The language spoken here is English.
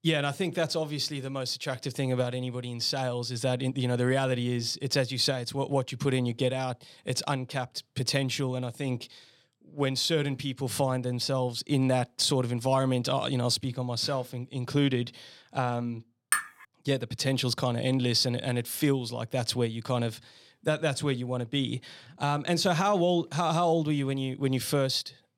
yeah and i think that's obviously the most attractive thing about anybody in sales is that in, you know the reality is it's as you say it's what, what you put in you get out it's uncapped potential and i think when certain people find themselves in that sort of environment, uh, you know, I'll speak on myself in, included. Um, yeah, the potential is kind of endless, and, and it feels like that's where you kind of that, that's where you want to be. Um, and so, how old how, how old were you when you when you first